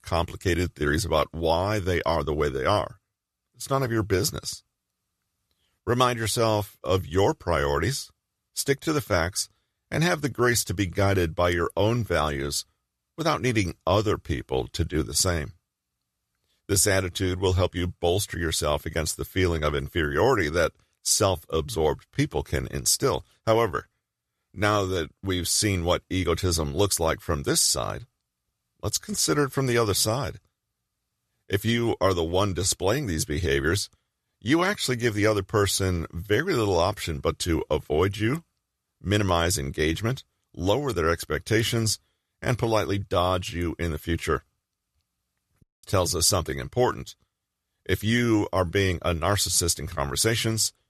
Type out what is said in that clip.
complicated theories about why they are the way they are. It's none of your business. Remind yourself of your priorities, stick to the facts. And have the grace to be guided by your own values without needing other people to do the same. This attitude will help you bolster yourself against the feeling of inferiority that self absorbed people can instill. However, now that we've seen what egotism looks like from this side, let's consider it from the other side. If you are the one displaying these behaviors, you actually give the other person very little option but to avoid you. Minimize engagement, lower their expectations, and politely dodge you in the future. tells us something important. If you are being a narcissist in conversations,